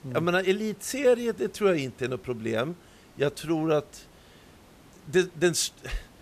Jag menar elitseriet det tror jag inte är något problem Jag tror att det, den st-